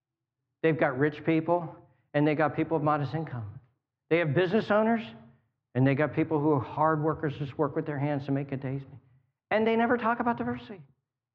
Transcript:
They've got rich people, and they got people of modest income. They have business owners, and they got people who are hard workers, just work with their hands to make a day's me. And they never talk about diversity.